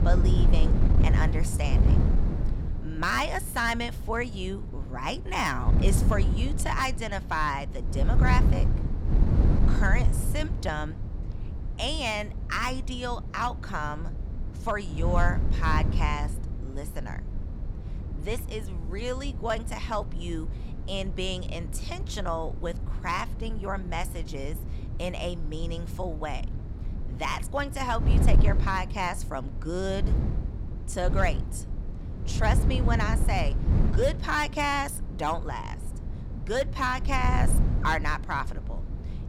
believing, and understanding. My assignment for you right now is for you to identify the demographic, current symptom, and ideal outcome for your podcast listener. This is really going to help you in being intentional with crafting your messages in a meaningful way. That's going to help you take your podcast from good to great. Trust me when I say good podcasts don't last, good podcasts are not profitable.